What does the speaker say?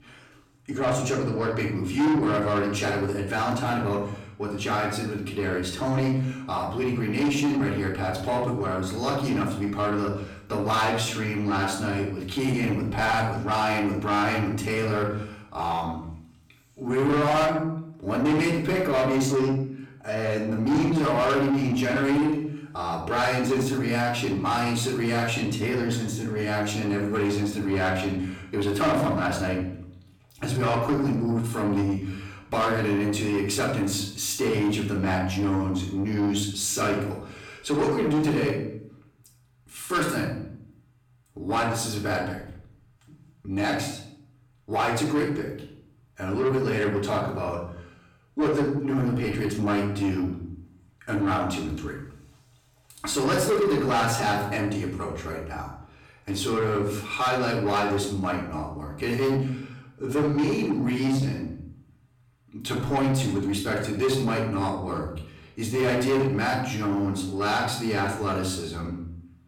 you can also check out the work big review where i've already chatted with ed valentine about what the giants did with Kadarius tony uh, bleeding green nation right here at pat's pulpit where i was lucky enough to be part of the, the live stream last night with keegan with pat with ryan with brian with taylor um, we were on when they made the pick obviously and the memes are already being generated uh, Brian's instant reaction, my instant reaction, Taylor's instant reaction, everybody's instant reaction. It was a ton of fun last night as we all quickly moved from the bargain and into the acceptance stage of the Mac Jones news cycle. So, what we're going to do today first thing, why this is a bad pick. Next, why it's a great pick. And a little bit later, we'll talk about what the New England Patriots might do in round two and three. So let's look at the glass half empty approach right now and sort of highlight why this might not work. And the main reason to point to with respect to this might not work is the idea that Mac Jones lacks the athleticism,